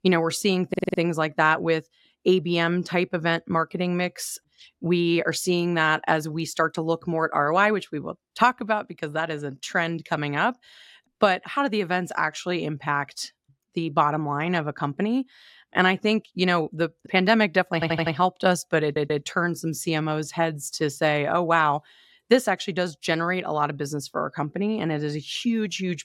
you know we're seeing things like that with ABM type event marketing mix. We are seeing that as we start to look more at ROI, which we will talk about because that is a trend coming up. But how do the events actually impact the bottom line of a company? And I think, you know, the pandemic definitely helped us, but it turned some CMOs' heads to say, oh, wow, this actually does generate a lot of business for our company. And it is a huge,